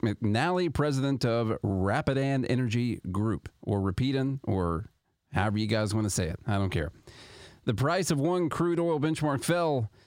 McNally, president of Rapidan Energy Group, or Rapidan, or. However, you guys want to say it, I don't care. The price of one crude oil benchmark fell